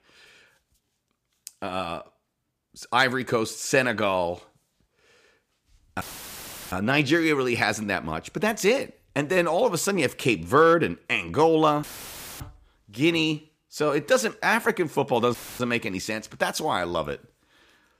Uh, Ivory Coast, Senegal. Uh, Nigeria really hasn't that much, but that's it. And then all of a sudden you have Cape Verde and Angola, Guinea. So it doesn't, African football doesn't make any sense, but that's why I love it.